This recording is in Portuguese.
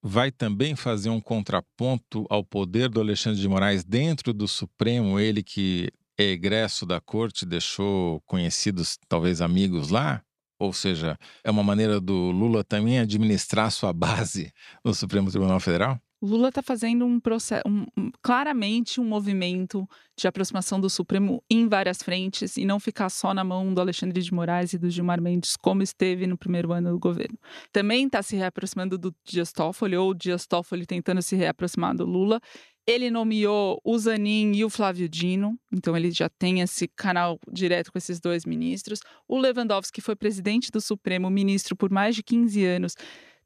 vai também fazer um contraponto ao poder do Alexandre de Moraes dentro do Supremo, ele que. É egresso da corte deixou conhecidos, talvez, amigos lá? Ou seja, é uma maneira do Lula também administrar sua base no Supremo Tribunal Federal? Lula está fazendo um processo um, claramente um movimento de aproximação do Supremo em várias frentes e não ficar só na mão do Alexandre de Moraes e do Gilmar Mendes, como esteve no primeiro ano do governo. Também está se reaproximando do Dias Toffoli, ou Dias Toffoli tentando se reaproximar do Lula. Ele nomeou o Zanin e o Flávio Dino, então ele já tem esse canal direto com esses dois ministros. O Lewandowski foi presidente do Supremo Ministro por mais de 15 anos.